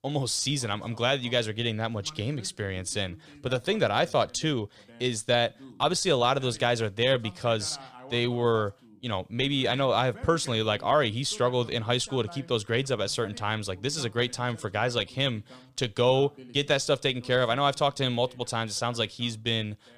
almost season. I'm, I'm glad that you guys are getting that much game experience in. But the thing that I thought too is that obviously a lot of those guys are there because they were. You know, maybe I know I have personally like Ari. He struggled in high school to keep those grades up at certain times. Like this is a great time for guys like him to go get that stuff taken care of. I know I've talked to him multiple times. It sounds like he's been